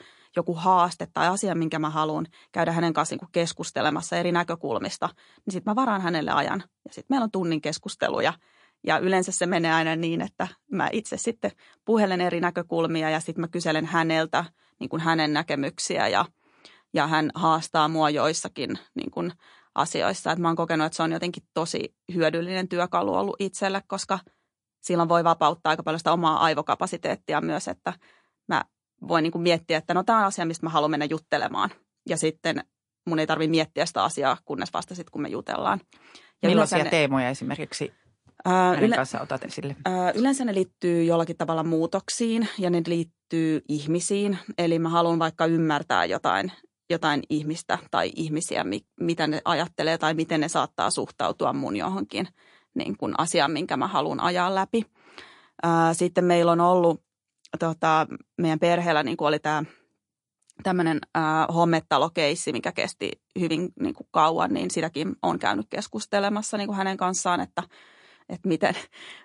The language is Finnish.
joku haaste tai asia, minkä mä haluan käydä hänen kanssaan niin keskustelemassa eri näkökulmista, niin sit mä varaan hänelle ajan ja sit meillä on tunnin keskusteluja ja yleensä se menee aina niin, että mä itse sitten puhelen eri näkökulmia ja sit mä kyselen häneltä niin kuin hänen näkemyksiä ja, ja hän haastaa mua joissakin niin kuin, asioissa. Että mä oon kokenut, että se on jotenkin tosi hyödyllinen työkalu ollut itselle, koska silloin voi vapauttaa aika paljon sitä omaa aivokapasiteettia myös, että mä voin niin kuin miettiä, että no tämä on asia, mistä mä haluan mennä juttelemaan. Ja sitten mun ei tarvitse miettiä sitä asiaa, kunnes vasta sitten, kun me jutellaan. Ja Millaisia ne, teemoja esimerkiksi? Yle, otat esille. Yleensä ne liittyy jollakin tavalla muutoksiin ja ne liittyy ihmisiin. Eli mä haluan vaikka ymmärtää jotain jotain ihmistä tai ihmisiä, mitä ne ajattelee tai miten ne saattaa suhtautua mun johonkin niin asiaan, minkä mä haluan ajaa läpi. Ää, sitten meillä on ollut, tota, meidän perheellä niin kuin oli tämä tämmöinen ää, hommetalokeissi, mikä kesti hyvin niin kuin kauan, niin sitäkin on käynyt keskustelemassa niin kuin hänen kanssaan, että, että miten,